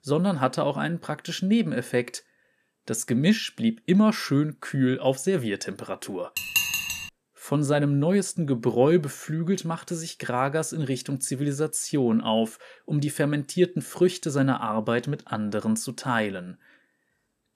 sondern hatte auch einen praktischen Nebeneffekt. Das Gemisch blieb immer schön kühl auf Serviertemperatur. Von seinem neuesten Gebräu beflügelt machte sich Gragas in Richtung Zivilisation auf, um die fermentierten Früchte seiner Arbeit mit anderen zu teilen.